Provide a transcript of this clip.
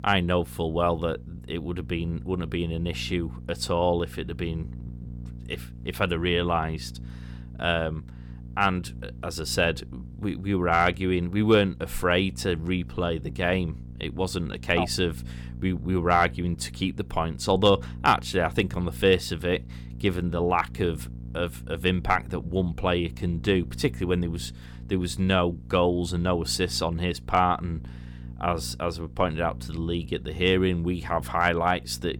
I know full well that it would have been wouldn't have been an issue at all if it had been if if I'd have realised. Um, and as I said, we, we were arguing, we weren't afraid to replay the game. It wasn't a case no. of we, we were arguing to keep the points. Although actually, I think on the face of it, given the lack of. Of, of impact that one player can do, particularly when there was there was no goals and no assists on his part, and as as we pointed out to the league at the hearing, we have highlights that